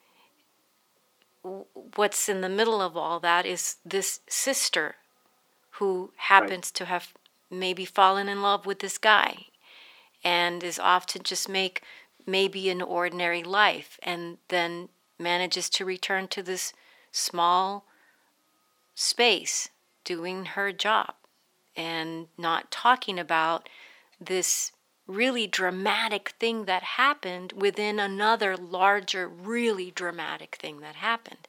What's in the middle of all that is this sister who happens right. to have maybe fallen in love with this guy and is off to just make maybe an ordinary life and then manages to return to this small space doing her job and not talking about this really dramatic thing that happened within another larger really dramatic thing that happened